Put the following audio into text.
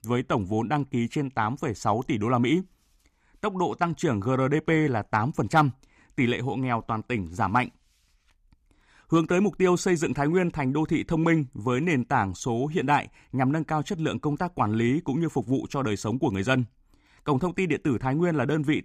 với tổng vốn đăng ký trên 8,6 tỷ đô la Mỹ tốc độ tăng trưởng GRDP là 8%, tỷ lệ hộ nghèo toàn tỉnh giảm mạnh. Hướng tới mục tiêu xây dựng Thái Nguyên thành đô thị thông minh với nền tảng số hiện đại nhằm nâng cao chất lượng công tác quản lý cũng như phục vụ cho đời sống của người dân. Cổng thông tin điện tử Thái Nguyên là đơn vị